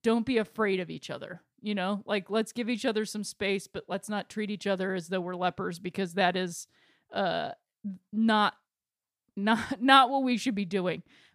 don't be afraid of each other, you know? Like, let's give each other some space, but let's not treat each other as though we're lepers because that is uh, not. Not, not what we should be doing.